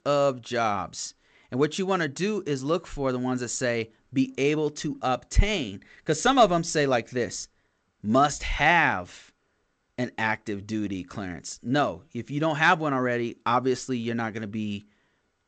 of jobs. And what you wanna do is look for the ones that say be able to obtain, because some of them say like this must have an active duty clearance. No, if you don't have one already, obviously you're not gonna be,